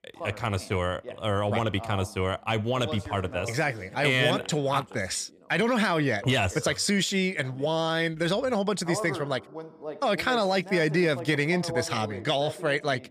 a connoisseur or a right. wannabe connoisseur. I want to be part of this. Exactly. I and want I, to want this. I don't know how yet. Yes. It's like sushi and wine. There's been a whole bunch of these things where I'm like, "Oh, I kind of like the idea of getting into this hobby." Golf, right? Like,